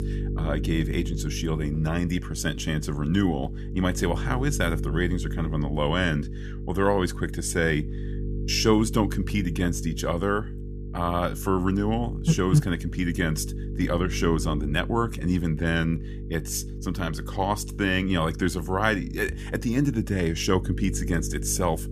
uh, gave Agents of S.H.I.E.L.D. a 90% chance of renewal. You might say, well, how is that if the ratings are kind of on the low end? Well, they're always quick to say shows don't compete against each other. Uh, for renewal shows kind of compete against the other shows on the network and even then it's sometimes a cost thing you know like there's a variety at the end of the day a show competes against itself